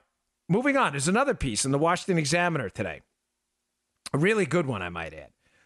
Moving on. There's another piece in the Washington Examiner today. A really good one, I might add.